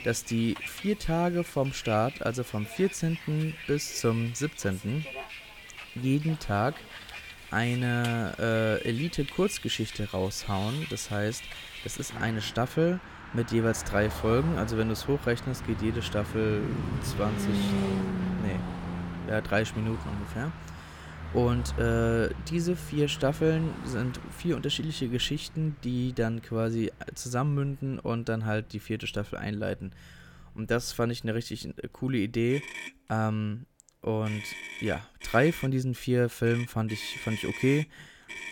dass die vier Tage vom Start, also vom 14. bis zum 17. jeden Tag eine äh, Elite Kurzgeschichte raushauen. Das heißt, das ist eine Staffel mit jeweils drei Folgen. Also wenn du es hochrechnest, geht jede Staffel 20, nee, ja, 30 Minuten ungefähr. Und äh, diese vier Staffeln sind vier unterschiedliche Geschichten, die dann quasi zusammenmünden und dann halt die vierte Staffel einleiten. Und das fand ich eine richtig coole Idee. Ähm, und ja, drei von diesen vier Filmen fand ich, fand ich okay.